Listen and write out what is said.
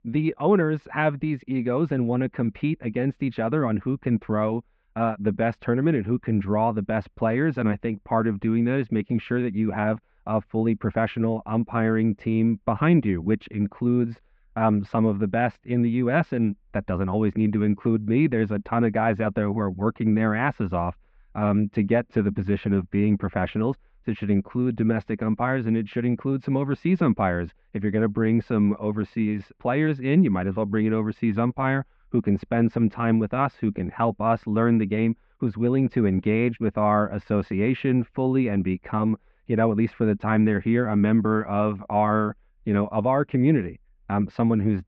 the owners have these egos and want to compete against each other on who can throw. Uh, the best tournament and who can draw the best players. And I think part of doing that is making sure that you have a fully professional umpiring team behind you, which includes um, some of the best in the US. And that doesn't always need to include me. There's a ton of guys out there who are working their asses off um, to get to the position of being professionals. So it should include domestic umpires and it should include some overseas umpires. If you're going to bring some overseas players in, you might as well bring an overseas umpire. Who can spend some time with us, who can help us learn the game, who's willing to engage with our association fully and become, you know, at least for the time they're here, a member of our, you know, of our community. Um, someone who's